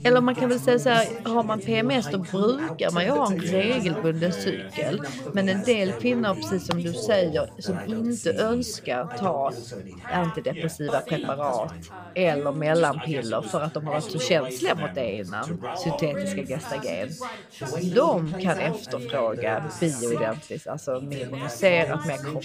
Eller man kan väl säga så här, har man PMS då brukar man ju ha en regelbunden cykel, men en del kvinnor, precis som du säger, som inte önskar ta antidepressiva preparat eller mellanpiller för att de har varit så känsliga mot det innan, syntetiska gestagen, de kan efterfråga bioidentiskt, alltså mikroniserat, med